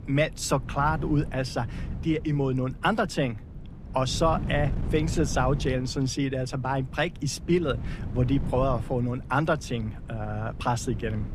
Men så klart ud af altså, sig, de er imod nogle andre ting. Og så er fængselsaftalen sådan set altså bare en prik i spillet, hvor de prøver at få nogle andre ting øh, presset igennem.